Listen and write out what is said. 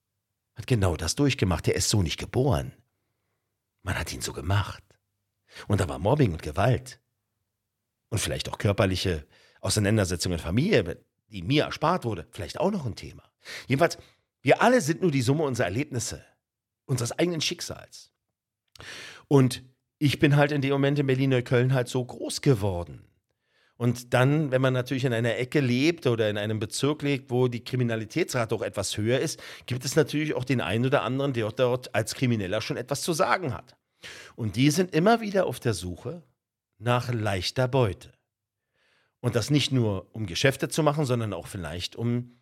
hat genau das durchgemacht. Der ist so nicht geboren. Man hat ihn so gemacht. Und da war Mobbing und Gewalt. Und vielleicht auch körperliche Auseinandersetzungen in Familie, die mir erspart wurde, vielleicht auch noch ein Thema. Jedenfalls, wir alle sind nur die Summe unserer Erlebnisse, unseres eigenen Schicksals. Und ich bin halt in dem Moment in berlin köln halt so groß geworden. Und dann, wenn man natürlich in einer Ecke lebt oder in einem Bezirk lebt, wo die Kriminalitätsrate auch etwas höher ist, gibt es natürlich auch den einen oder anderen, der dort als Krimineller schon etwas zu sagen hat. Und die sind immer wieder auf der Suche nach leichter Beute. Und das nicht nur um Geschäfte zu machen, sondern auch vielleicht, um